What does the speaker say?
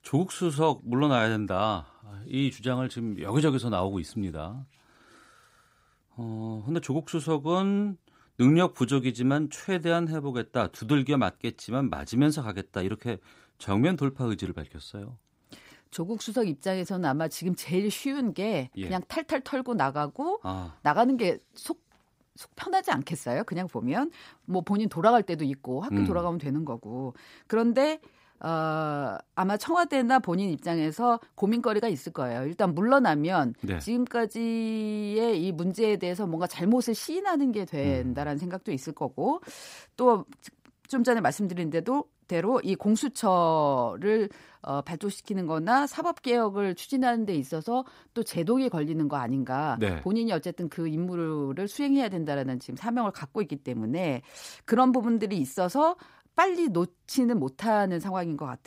조국 수석 물러나야 된다 이 주장을 지금 여기저기서 나오고 있습니다. 그런데 어, 조국 수석은 능력 부족이지만 최대한 해보겠다 두들겨 맞겠지만 맞으면서 가겠다 이렇게 정면 돌파 의지를 밝혔어요. 조국 수석 입장에서는 아마 지금 제일 쉬운 게 그냥 탈탈 털고 나가고, 아. 나가는 게 속, 속 편하지 않겠어요? 그냥 보면. 뭐 본인 돌아갈 때도 있고, 학교 돌아가면 음. 되는 거고. 그런데, 어, 아마 청와대나 본인 입장에서 고민거리가 있을 거예요. 일단 물러나면, 네. 지금까지의 이 문제에 대해서 뭔가 잘못을 시인하는 게 된다라는 음. 생각도 있을 거고, 또, 좀 전에 말씀드린 대로 이 공수처를 어 발족시키는거나 사법 개혁을 추진하는 데 있어서 또 제동이 걸리는 거 아닌가 네. 본인이 어쨌든 그 임무를 수행해야 된다라는 지금 사명을 갖고 있기 때문에 그런 부분들이 있어서 빨리 놓지는 못하는 상황인 것